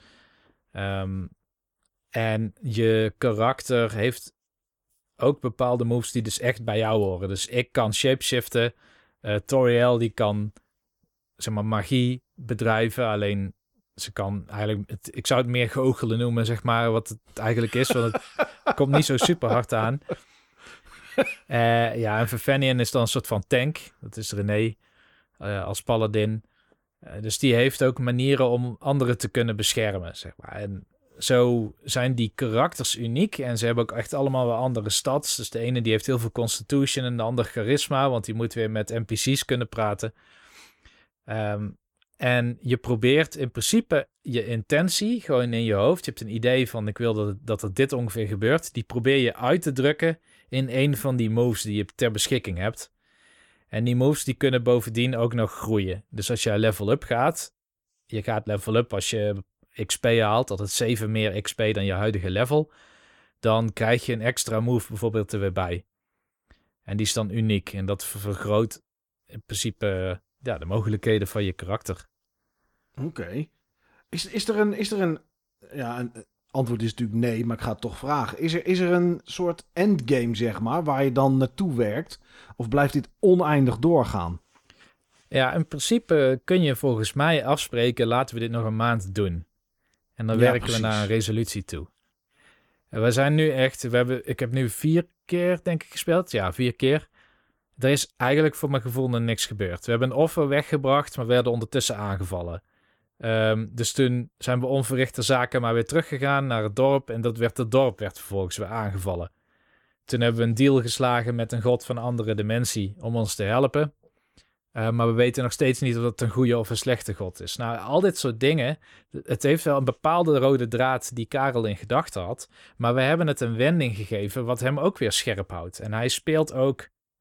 ehm um, en je karakter heeft ook bepaalde moves die dus echt bij jou horen. Dus ik kan shapeshiften. Uh, Toriel, die kan, zeg maar, magie bedrijven. Alleen, ze kan eigenlijk... Het, ik zou het meer goochelen noemen, zeg maar, wat het eigenlijk is. Want het komt niet zo super hard aan. Uh, ja, en Vivennion is dan een soort van tank. Dat is René uh, als paladin. Uh, dus die heeft ook manieren om anderen te kunnen beschermen, zeg maar. En... Zo zijn die karakters uniek en ze hebben ook echt allemaal wel andere stads. Dus de ene die heeft heel veel constitution en de andere charisma, want die moet weer met NPC's kunnen praten. Um, en je probeert in principe je intentie gewoon in je hoofd, je hebt een idee van ik wil dat, dat er dit ongeveer gebeurt, die probeer je uit te drukken in een van die moves die je ter beschikking hebt. En die moves die kunnen bovendien ook nog groeien. Dus als je level up gaat, je gaat level up als je... XP haalt, dat het 7 meer XP dan je huidige level. dan krijg je een extra move bijvoorbeeld er weer bij. En die is dan uniek. en dat vergroot. in principe. Ja, de mogelijkheden van je karakter. Oké. Okay. Is, is, is er een. Ja, een antwoord is natuurlijk nee, maar ik ga het toch vragen. Is er, is er een soort endgame, zeg maar. waar je dan naartoe werkt? Of blijft dit oneindig doorgaan? Ja, in principe kun je volgens mij afspreken. laten we dit nog een maand doen. En dan ja, werken we precies. naar een resolutie toe. En we zijn nu echt, we hebben, ik heb nu vier keer, denk ik, gespeeld. Ja, vier keer. Er is eigenlijk voor mijn gevoel niks gebeurd. We hebben een offer weggebracht, maar werden ondertussen aangevallen. Um, dus toen zijn we onverrichte zaken maar weer teruggegaan naar het dorp. En dat werd het dorp werd vervolgens weer aangevallen. Toen hebben we een deal geslagen met een god van andere dimensie om ons te helpen. Uh, maar we weten nog steeds niet of het een goede of een slechte god is. Nou, al dit soort dingen. Het heeft wel een bepaalde rode draad die Karel in gedachten had. Maar we hebben het een wending gegeven, wat hem ook weer scherp houdt. En hij speelt ook